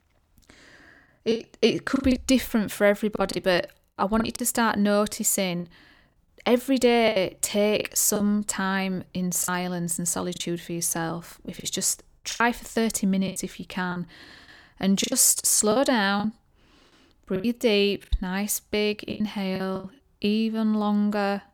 it It could be different for everybody, but I want you to start noticing every day. take some time in silence and solitude for yourself if it's just try for thirty minutes if you can, and just slow down, breathe deep, nice big inhale, even longer